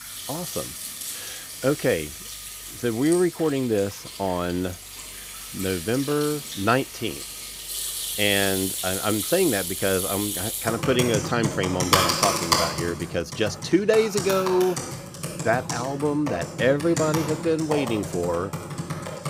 Awesome. Okay, so we were recording this on November nineteenth, and I'm saying that because I'm kind of putting a time frame on what I'm talking about here. Because just two days ago, that album that everybody has been waiting for